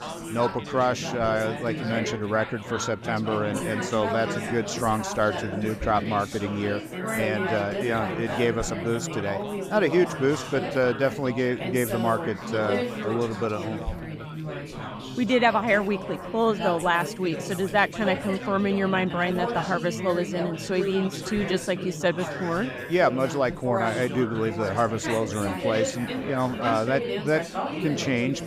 NOPA crush, uh, like you mentioned, a record for September. And, and so that's a good, strong start to the new crop marketing year. And uh, you know, it gave us a boost today. Not a huge boost, but uh, definitely gave, gave the market uh, a little bit of oomph we did have a higher weekly close though last week so does that kind of confirm in your mind brian that the harvest low is in in soybeans too just like you said with corn yeah much like corn i, I do believe the harvest lows are in place and you know uh, that that can change